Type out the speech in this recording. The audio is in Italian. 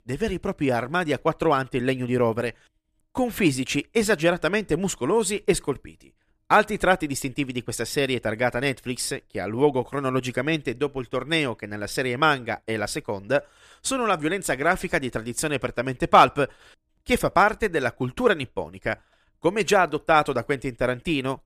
dei veri e propri armadi a quattro ante in legno di rovere, con fisici esageratamente muscolosi e scolpiti. Altri tratti distintivi di questa serie targata Netflix, che ha luogo cronologicamente dopo il torneo che nella serie manga è la seconda, sono la violenza grafica di tradizione apertamente pulp, che fa parte della cultura nipponica. Come già adottato da Quentin Tarantino,